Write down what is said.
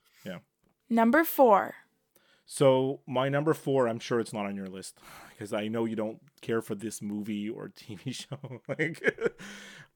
yeah. Number four. So my number 4 I'm sure it's not on your list because I know you don't care for this movie or TV show like